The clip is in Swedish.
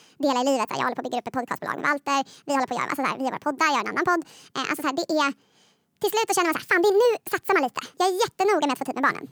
delar i livet. Så här, jag håller på att bygga upp ett podcastbolag med Walter Vi håller på och gör, alltså så här, vi gör våra poddar, gör en annan podd. Eh, alltså så här, det är till slut känner man att nu satsar man lite. Jag är jättenoga med att få tid med barnen.